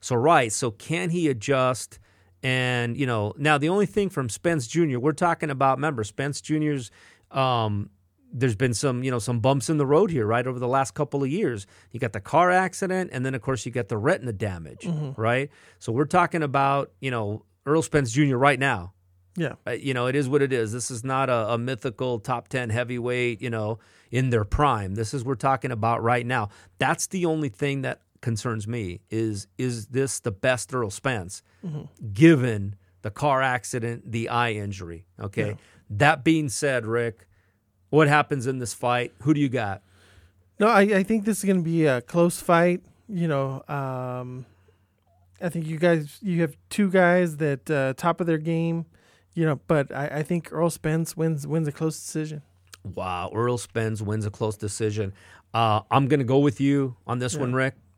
So, right, so can he adjust? And you know now the only thing from Spence Jr. We're talking about. Remember Spence Jr.'s. Um, there's been some you know some bumps in the road here, right? Over the last couple of years, you got the car accident, and then of course you got the retina damage, mm-hmm. right? So we're talking about you know Earl Spence Jr. Right now. Yeah. Right? You know it is what it is. This is not a, a mythical top ten heavyweight. You know in their prime. This is what we're talking about right now. That's the only thing that concerns me is is this the best earl spence mm-hmm. given the car accident the eye injury okay yeah. that being said rick what happens in this fight who do you got no i, I think this is going to be a close fight you know um, i think you guys you have two guys that uh, top of their game you know but I, I think earl spence wins wins a close decision wow earl spence wins a close decision uh, i'm going to go with you on this yeah. one rick